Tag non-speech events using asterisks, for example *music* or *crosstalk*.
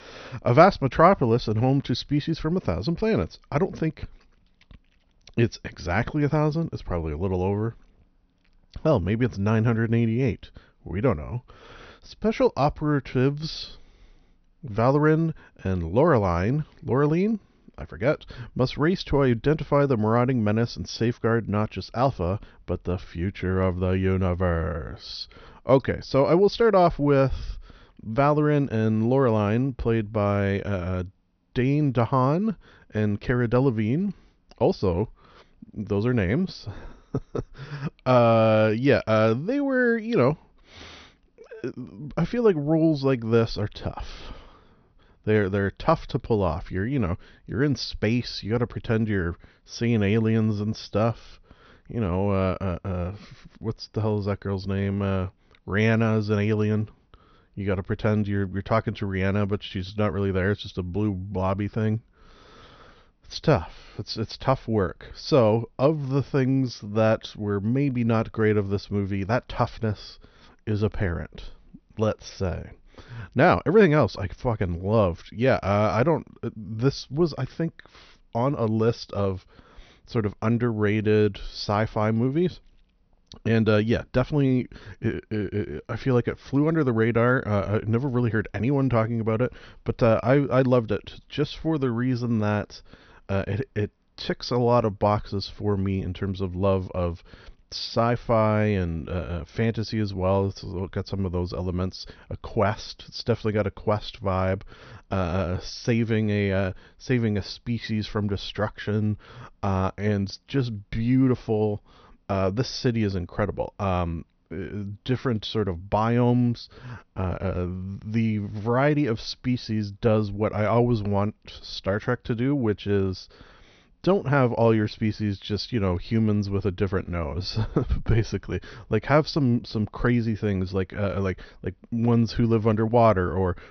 A vast metropolis and home to species from a thousand planets. I don't think it's exactly a thousand, it's probably a little over. Well, maybe it's 988. We don't know. Special operatives Valoran and Loreline... Loreline? I forget. ...must race to identify the marauding menace and safeguard not just Alpha, but the future of the universe. Okay, so I will start off with Valoran and Loreline, played by uh, Dane DeHaan and Cara Delevingne. Also, those are names... *laughs* Uh, yeah, uh, they were, you know, I feel like rules like this are tough. They're, they're tough to pull off. You're, you know, you're in space. You got to pretend you're seeing aliens and stuff. You know, uh, uh, uh, what's the hell is that girl's name? Uh, Rihanna is an alien. You got to pretend you're, you're talking to Rihanna, but she's not really there. It's just a blue blobby thing. It's tough. It's it's tough work. So of the things that were maybe not great of this movie, that toughness is apparent. Let's say now everything else I fucking loved. Yeah, uh, I don't. This was I think on a list of sort of underrated sci-fi movies, and uh, yeah, definitely. It, it, it, I feel like it flew under the radar. Uh, I never really heard anyone talking about it, but uh, I I loved it just for the reason that. Uh, it it ticks a lot of boxes for me in terms of love of sci-fi and uh, fantasy as well. It's got some of those elements. A quest. It's definitely got a quest vibe. Uh saving a uh saving a species from destruction. Uh, and just beautiful. Uh this city is incredible. Um different sort of biomes. Uh, the variety of species does what I always want Star Trek to do which is don't have all your species just you know humans with a different nose basically like have some some crazy things like uh, like like ones who live underwater or